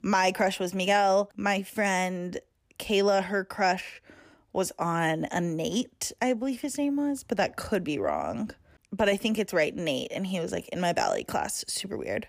my crush was Miguel. My friend Kayla, her crush was on a Nate. I believe his name was, but that could be wrong. But I think it's right, Nate. And he was like in my ballet class. Super weird.